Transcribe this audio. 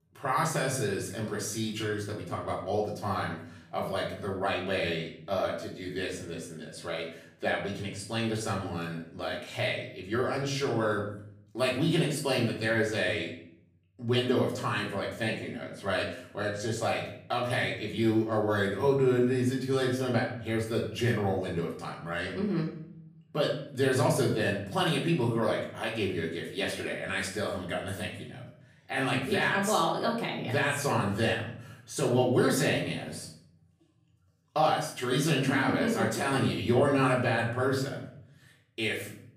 processes and procedures that we talk about all the time of like the right way uh, to do this and this and this, right? That we can explain to someone, like, hey, if you're unsure, like, we can explain that there is a window of time for like thank you notes, right? Where it's just like, okay, if you are worried, oh, dude, is it too late to send back? Here's the general window of time, right? Mm hmm but there's also then plenty of people who are like i gave you a gift yesterday and i still haven't gotten a thank you note and like yeah, that well okay yes. that's on them so what we're saying is us teresa and travis are telling you you're not a bad person if